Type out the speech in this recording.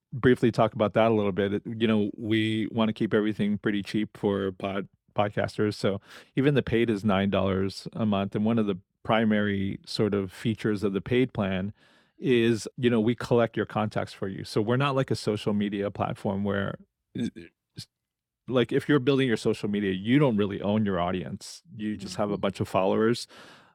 briefly talk about that a little bit. You know, we want to keep everything pretty cheap for pod podcasters. So, even the paid is $9 a month and one of the primary sort of features of the paid plan is, you know, we collect your contacts for you. So, we're not like a social media platform where like if you're building your social media you don't really own your audience you just have a bunch of followers